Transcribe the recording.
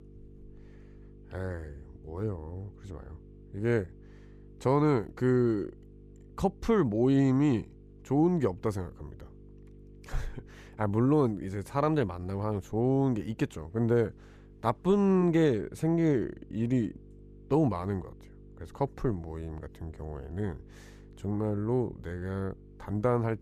에이 뭐예요? 그러지 마요. 이게 저는 그 커플 모임이 좋은 게 없다 생각합니다. 아 물론 이제 사람들 만나고 하는 좋은 게 있겠죠. 근데 나쁜 게 생길 일이 너무 많은 것 같아요. 그래서 커플 모임 같은 경우에는 정말로 내가 단단할